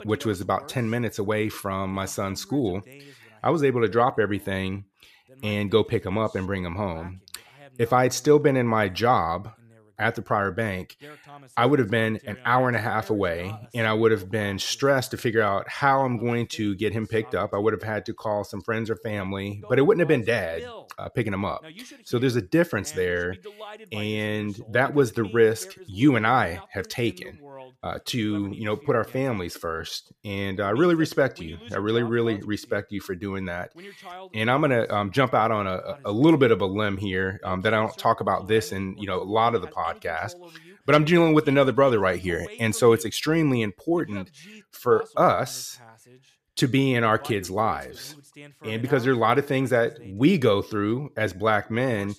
which was about 10 minutes away from my son's school i was able to drop everything and go pick him up and bring him home if i had still been in my job at the prior bank I would have been an hour and a half away, and I would have been stressed to figure out how I'm going to get him picked up. I would have had to call some friends or family, but it wouldn't have been Dad uh, picking him up. So there's a difference there, and that was the risk you and I have taken uh, to, you know, put our families first. And I really respect you. I really, really respect you for doing that. And I'm gonna um, jump out on a, a little bit of a limb here um, that I don't talk about this in, you know, a lot of the podcast but i'm dealing with another brother right here and so it's extremely important for us to be in our kids' lives and because there are a lot of things that we go through as black men